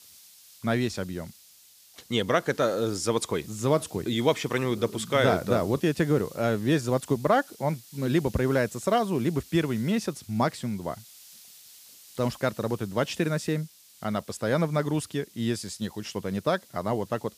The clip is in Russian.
на весь объем не брак это заводской заводской и вообще про него допускают да, да. А... вот я тебе говорю весь заводской брак он либо проявляется сразу либо в первый месяц максимум два потому что карта работает 24 на 7. Она постоянно в нагрузке, и если с ней хоть что-то не так, она вот так вот